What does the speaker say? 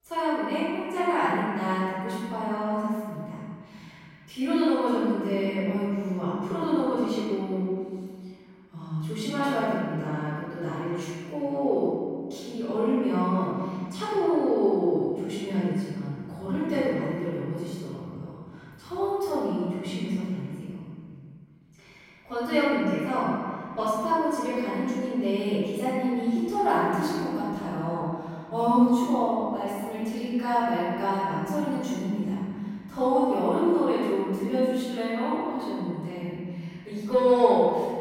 서영은의 혼자가 아닌 나 듣고 싶어요. 하셨습니다. 뒤로도 넘어졌는데, 어이구, 앞으로도 넘어지시고, 어, 조심하셔야 됩니다. 이게 또 날이 춥고, 길이 얼면 차도 조심해야 되지만 걸을 때도 많이들 넘어지시더라고요. 천천히 조심해서 다니세요. 권소영님께서 버스 타고 집에 가는 중인데 기사님이 히터를 안 트신 것 같아요. 어 추워. 말씀을 드릴까 말까 망설이는 중입니다. 더운 여름 노래 좀 들려주실래요? 하셨는데. 이거